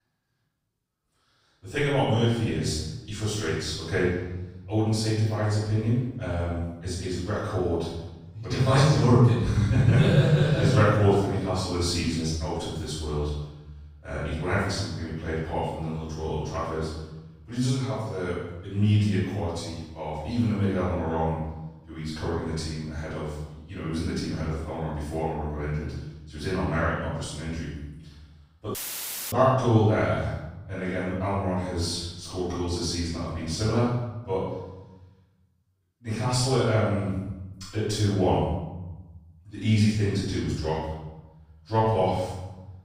The thing about Murphy is he frustrates. Okay, I wouldn't say divides opinion. Um, is his record? He divides Necastle. your opinion. His record for Newcastle this season is out of this world. Uh, he's won every single game he played, apart from the nil draw at Old Trafford. But he doesn't have the immediate quality of even a Miguel Almoron, who he's currently in the team ahead of. You know, he was in the team ahead of almoron before almoron got injured. So he was in on merit, not just on injury. But that goal there, and again, Almiron has scored goals this season that have been similar, but Newcastle at, um, at 2-1, the easy thing to do is drop. Drop off,